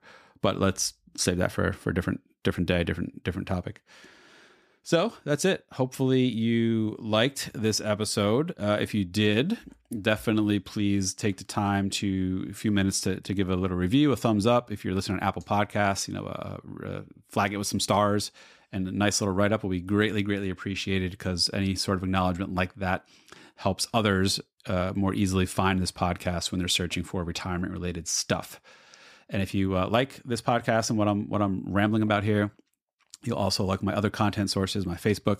but let's save that for, for a different different day, different different topic so that's it hopefully you liked this episode uh, if you did definitely please take the time to a few minutes to, to give a little review a thumbs up if you're listening on apple podcasts you know uh, uh, flag it with some stars and a nice little write up will be greatly greatly appreciated because any sort of acknowledgement like that helps others uh, more easily find this podcast when they're searching for retirement related stuff and if you uh, like this podcast and what i'm what i'm rambling about here You'll also like my other content sources. My Facebook